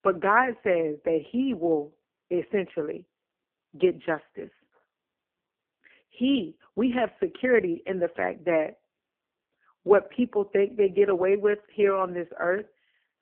But God says that he will essentially. Get justice. He, we have security in the fact that what people think they get away with here on this earth,